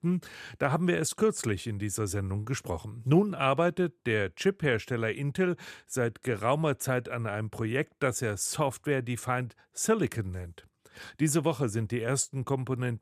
da haben wir es kürzlich in dieser Sendung gesprochen. Nun arbeitet der Chiphersteller Intel seit geraumer Zeit an einem Projekt, das er Software Defined Silicon nennt. Diese Woche sind die ersten